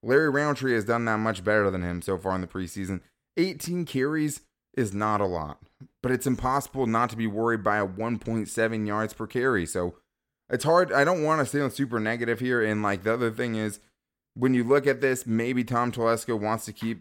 Larry Roundtree has done that much better than him so far in the preseason. 18 carries is not a lot. But it's impossible not to be worried by a 1.7 yards per carry. So it's hard. I don't want to sound super negative here. And like the other thing is when you look at this, maybe Tom Tolesco wants to keep